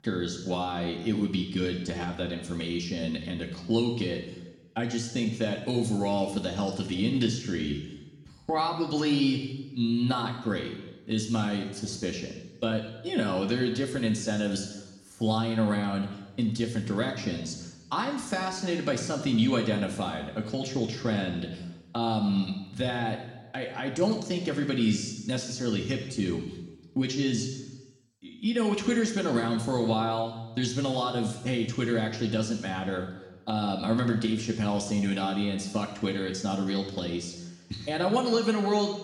why it would be good to have that information and to cloak it. I just think that overall, for the health of the industry, probably not great is my suspicion. But, you know, there are different incentives flying around in different directions. I'm fascinated by something you identified a cultural trend um, that I, I don't think everybody's necessarily hip to, which is, you know, Twitter's been around for a while. There's been a lot of, hey, Twitter actually doesn't matter. Um, I remember Dave Chappelle saying to an audience, fuck Twitter, it's not a real place. and I want to live in a world